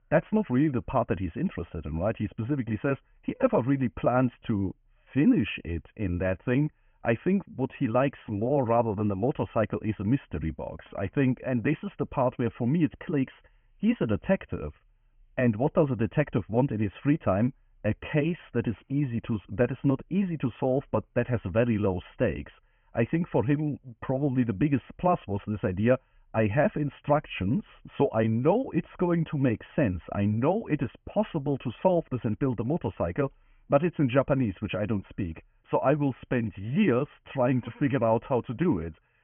that's not really the part that he's interested in, right? He specifically says he never really plans to finish it in that thing. I think what he likes more rather than the motorcycle is a mystery box, I think. And this is the part where for me it clicks. He's a detective. And what does a detective want in his free time? A case that is easy to that is not easy to solve, but that has very low stakes. I think for him probably the biggest plus was this idea: I have instructions, so I know it's going to make sense. I know it is possible to solve this and build a motorcycle, but it's in Japanese, which I don't speak. So I will spend years trying to figure out how to do it,